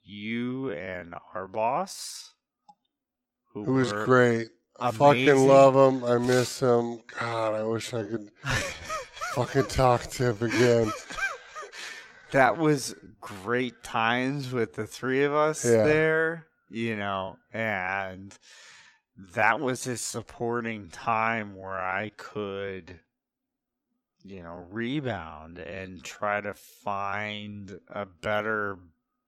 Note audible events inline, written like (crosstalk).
you and our boss who it was great i amazing. fucking love him i miss him god i wish i could (laughs) fucking talk to him again that was great times with the three of us yeah. there you know and that was a supporting time where i could you know rebound and try to find a better